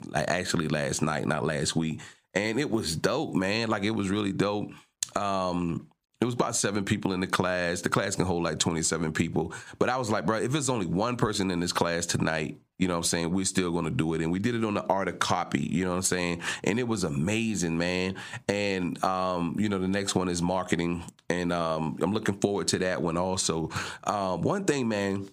like actually last night not last week and it was dope man like it was really dope um it was about seven people in the class the class can hold like 27 people but i was like bro if there's only one person in this class tonight you know what i'm saying we're still going to do it and we did it on the art of copy you know what i'm saying and it was amazing man and um you know the next one is marketing and um, I'm looking forward to that one also. Uh, one thing, man,